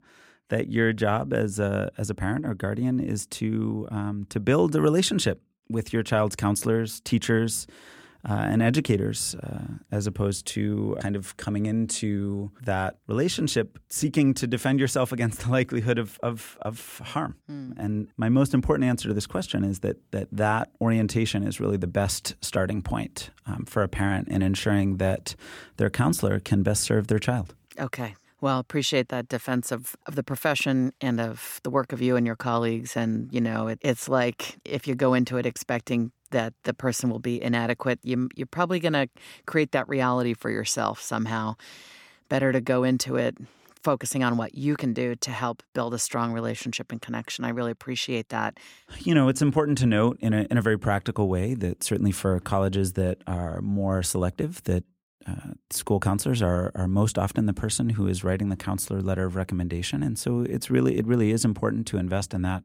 that your job as a as a parent or guardian is to um to build a relationship with your child's counselors, teachers. Uh, and educators, uh, as opposed to kind of coming into that relationship seeking to defend yourself against the likelihood of of, of harm. Mm. And my most important answer to this question is that that, that orientation is really the best starting point um, for a parent in ensuring that their counselor can best serve their child. Okay. Well, I appreciate that defense of, of the profession and of the work of you and your colleagues. And, you know, it, it's like if you go into it expecting. That the person will be inadequate. You, you're probably going to create that reality for yourself somehow. Better to go into it focusing on what you can do to help build a strong relationship and connection. I really appreciate that. You know, it's important to note in a in a very practical way that certainly for colleges that are more selective that. Uh, school counselors are are most often the person who is writing the counselor letter of recommendation, and so it 's really it really is important to invest in that